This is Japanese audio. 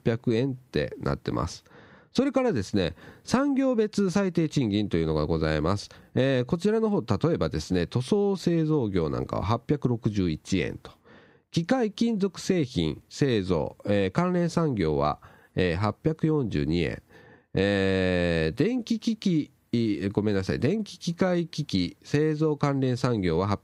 800円ってなってます。それからですね、産業別最低賃金というのがございます。えー、こちらの方、例えばですね、塗装製造業なんかは861円と、機械金属製品製造、えー、関連産業は、えー、842円、えー、電気機器ごめんなさい電気機械機器製造関連産業は